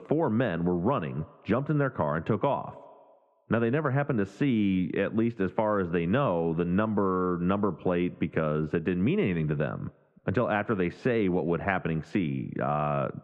four men were running, jumped in their car and took off now they never happen to see at least as far as they know the number number plate because it didn't mean anything to them until after they say what would happening see uh,